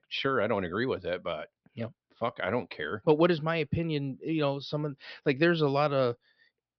sure, I don't agree with it, but, you yep. fuck, I don't care. But what is my opinion? You know, someone like there's a lot of